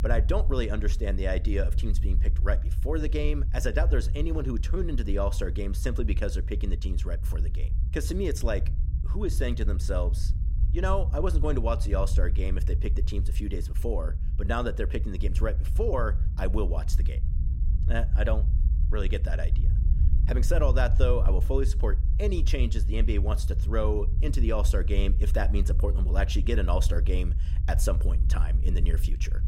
But I don't really understand the idea of teams being picked right before the game, as I doubt there's anyone who would turn into the All Star game simply because they're picking the teams right before the game. Because to me, it's like, who is saying to themselves, you know, I wasn't going to watch the All Star game if they picked the teams a few days before, but now that they're picking the games right before, I will watch the game. Eh, I don't really get that idea. Having said all that, though, I will fully support any changes the NBA wants to throw into the All Star game if that means that Portland will actually get an All Star game at some point in time in the near future.